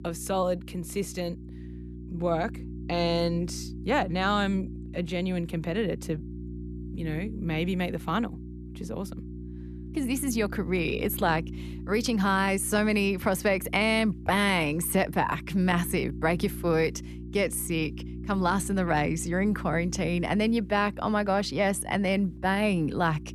of solid, consistent work, and yeah, now I'm a genuine competitor to. You know, maybe make the final, which is awesome. Because this is your career; it's like reaching high, so many prospects, and bang, setback, massive, break your foot, get sick, come last in the race. You're in quarantine, and then you're back. Oh my gosh, yes! And then bang, like